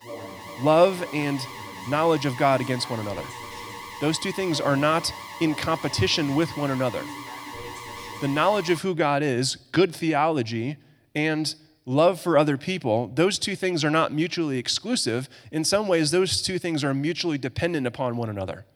love and knowledge of God against one another. Those two things are not in competition with one another. The knowledge of who God is, good theology, and love for other people, those two things are not mutually exclusive. In some ways, those two things are mutually dependent upon one another.